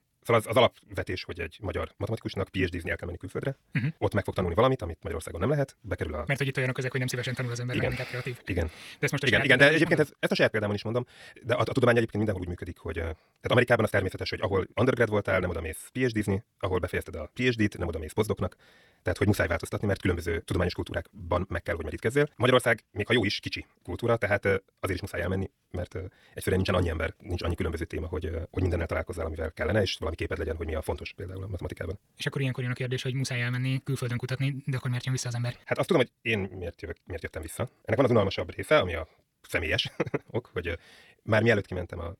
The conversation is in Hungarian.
szóval az, az alapvetés, hogy egy magyar matematikusnak PhD-zni el kell menni külföldre, Uh-huh. ott meg fog tanulni valamit, amit Magyarországon nem lehet, bekerül a... Mert hogy itt olyan a közeg, hogy nem szívesen tanul az ember, Igen. Meg, inkább kreatív. Igen. De ezt most a, igen, saját, igen, de is egyébként ez, ezt a saját példámon is mondom. De a, a tudomány egyébként mindenhol úgy működik, hogy... Tehát Amerikában az természetes, hogy ahol undergrad voltál, nem oda mész PhD-zni, ahol befejezted a PhD-t, nem oda mész pozdoknak, tehát, hogy muszáj változtatni, mert különböző tudományos kultúrákban meg kell, hogy merítkezzél. Magyarország, még ha jó is, kicsi kultúra, tehát azért is muszáj elmenni, mert egyfőre nincsen annyi ember, nincs annyi különböző téma, hogy, hogy mindennel találkozzál, amivel kellene, és valami képed legyen, hogy mi a fontos például a matematikában. És akkor ilyenkor jön a kérdés, hogy muszáj elmenni, külföldön kutatni, de akkor miért jön vissza az ember? Hát azt tudom, hogy én miért, jövök, miért jöttem vissza, ennek van az unalmasabb része, ami a személyes ok, hogy, hogy már mielőtt kimentem, a,